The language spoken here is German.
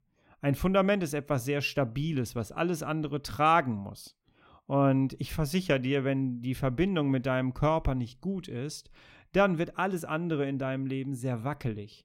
Ein Fundament ist etwas sehr Stabiles, was alles andere tragen muss. Und ich versichere dir, wenn die Verbindung mit deinem Körper nicht gut ist, dann wird alles andere in deinem Leben sehr wackelig.